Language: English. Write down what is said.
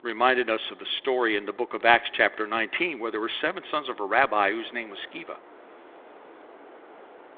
Reminded us of the story in the book of Acts, chapter 19, where there were seven sons of a rabbi whose name was Sceva.